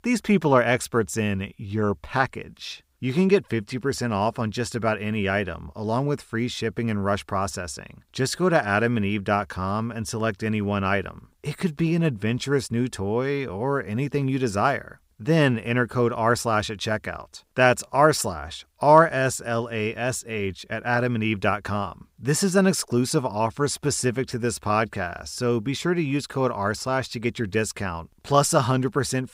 these people are experts in your package. You can get 50% off on just about any item, along with free shipping and rush processing. Just go to adamandeve.com and select any one item. It could be an adventurous new toy or anything you desire. Then enter code R slash at checkout. That's R slash, R S L A S H, at adamandeve.com. This is an exclusive offer specific to this podcast, so be sure to use code R slash to get your discount, plus 100%